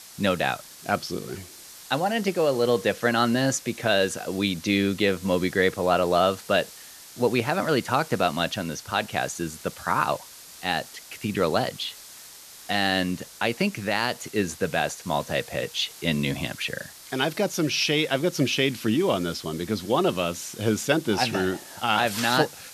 no doubt. Absolutely. I wanted to go a little different on this because we do give Moby Grape a lot of love, but What we haven't really talked about much on this podcast is the Prow at Cathedral Ledge, and I think that is the best multi pitch in New Hampshire. And I've got some shade. I've got some shade for you on this one because one of us has sent this route. uh, I've not